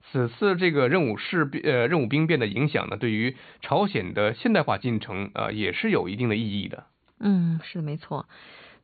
此次这个任务事呃任务兵变的影响呢，对于朝鲜的现代化进程啊也是有一定的意义的。嗯，是的，没错